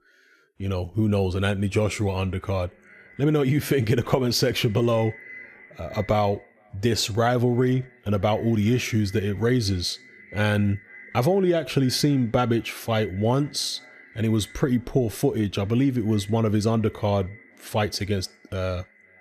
you know, who knows, an Anthony Joshua undercard. Let me know what you think in the comment section below uh, about this rivalry and about all the issues that it raises. And I've only actually seen Babbage fight once and it was pretty poor footage. I believe it was one of his undercard fights against, uh